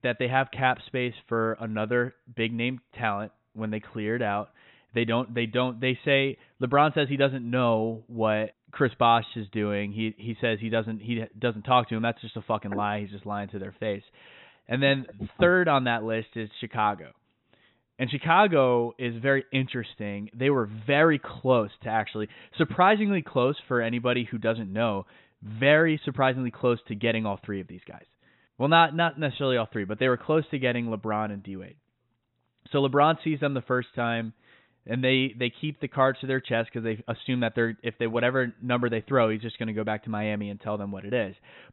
that they have cap space for another big name talent when they cleared out. They don't they don't they say LeBron says he doesn't know what Chris Bosch is doing. He he says he doesn't he doesn't talk to him. That's just a fucking lie. He's just lying to their face. And then third on that list is Chicago. And Chicago is very interesting. They were very close to actually, surprisingly close for anybody who doesn't know, very surprisingly close to getting all three of these guys. Well, not not necessarily all three, but they were close to getting LeBron and D-Wade. So LeBron sees them the first time. And they, they keep the cards to their chest because they assume that they're if they whatever number they throw he's just going to go back to Miami and tell them what it is.